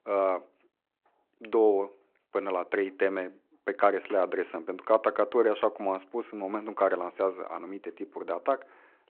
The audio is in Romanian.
două până la trei teme pe care să le adresăm. Pentru că atacatorii, așa cum am spus, în momentul în care lansează anumite tipuri de atac,